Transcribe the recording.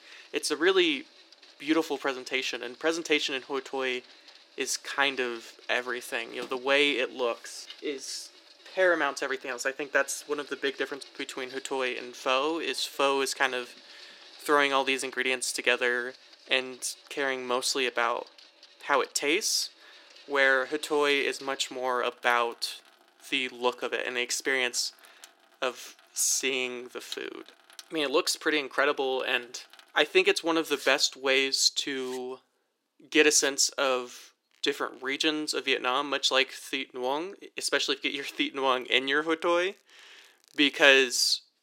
It's a really beautiful presentation, and presentation in Hoi Toi is kind of everything. You know, the way it looks is paramount to everything else i think that's one of the big differences between hotoi and fo is Pho is kind of throwing all these ingredients together and caring mostly about how it tastes where hotoi is much more about the look of it and the experience of seeing the food i mean it looks pretty incredible and i think it's one of the best ways to get a sense of Different regions of Vietnam, much like Thiet Nguyen, especially if you get your Thiet Nguyen in your Hu because